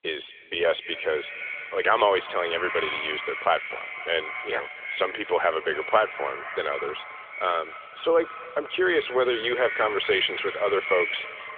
is BS because, like, I'm always telling everybody to use their platform, and you yeah. know, some people have a bigger platform than others. Um, so, like, I'm curious whether you have conversations with other folks